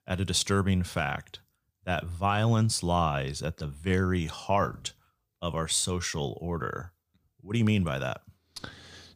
at a disturbing fact that violence lies at the very heart of our social order. What do you mean by that?